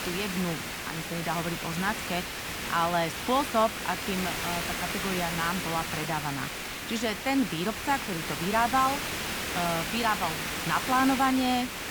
tu jednu, ani sa nedá hovoriť o značke, ale spôsob, akým tá kategória nám bola predávaná. Čiže ten výrobca, ktorý to vyrábal, vyrábal na plánovanie